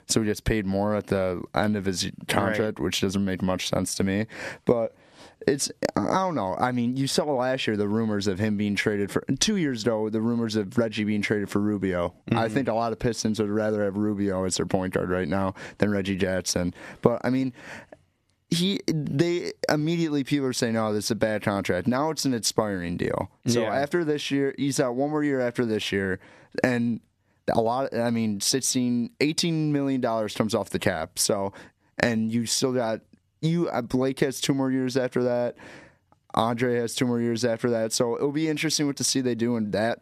so he gets paid more at the end of his contract right. which doesn't make much sense to me but it's I don't know I mean you saw last year the rumors of him being traded for two years ago the rumors of Reggie being traded for Rubio mm-hmm. I think a lot of Pistons would rather have Rubio as their point guard right now than Reggie Jackson but I mean. He, they immediately people are saying, no, oh, this is a bad contract. Now it's an expiring deal. So yeah. after this year, he's out one more year after this year. And a lot, I mean, $16, $18 million comes off the cap. So, and you still got, you, Blake has two more years after that. Andre has two more years after that. So it'll be interesting what to see they do in that